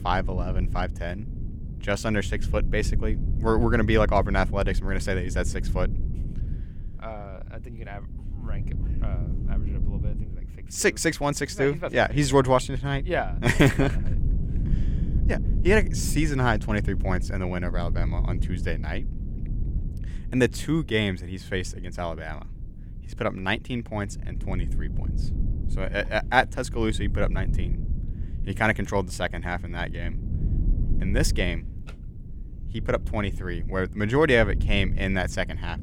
five eleven, five ten, just under six foot. Basically, we're we're gonna be like Auburn Athletics, and we're gonna say that he's at six foot. Uh, I think you can average, rank, uh, average it up a little bit. Things like six, six, six one, six yeah, two. He's yeah, eight, he's George Washington tonight. Yeah. yeah, he had a season high twenty three points in the win over Alabama on Tuesday night. In the two games that he's faced against Alabama, he's put up 19 points and 23 points. So at Tuscaloosa, he put up 19. He kind of controlled the second half in that game. In this game, he put up 23, where the majority of it came in that second half